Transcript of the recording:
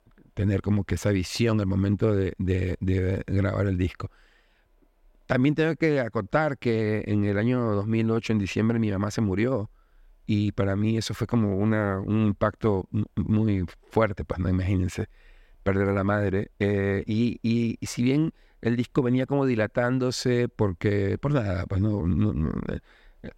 tener como que esa visión al momento de, de, de grabar el disco. También tengo que acotar que en el año 2008, en diciembre, mi mamá se murió. Y para mí eso fue como una, un impacto muy fuerte, pues, ¿no? Imagínense, perder a la madre. Eh, y, y, y si bien el disco venía como dilatándose, porque, por nada, pues no, no, no